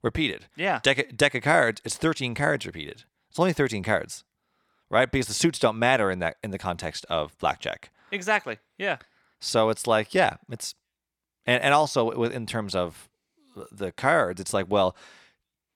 repeated. Yeah, deck, a, deck of cards, it's thirteen cards repeated. It's only thirteen cards, right? Because the suits don't matter in that in the context of blackjack. Exactly. Yeah. So it's like, yeah, it's, and, and also in terms of the cards, it's like, well,